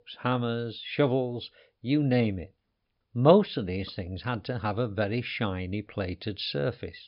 hammers, shovels you name it. Most of these things had to have a very shiny plated